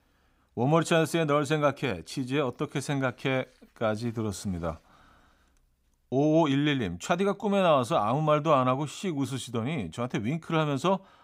원머리 찬스에 널 생각해, 치즈의 어떻게 생각해까지 들었습니다. 55 11 님, 차디가 꿈에 나와서 아무 말도 안 하고 씩 웃으시더니 저한테 윙크를 하면서